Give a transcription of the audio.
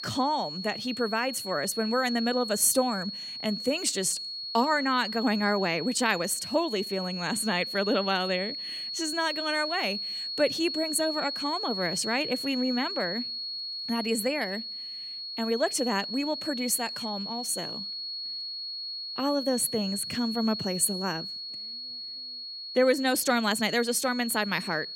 calm that He provides for us when we're in the middle of a storm and things just are not going our way, which I was totally feeling last night for a little while there. It's just not going our way. But He brings over a calm over us, right? If we remember that He's there and we look to that, we will produce that calm also. All of those things come from a place of love. There was no storm last night, there was a storm inside my heart.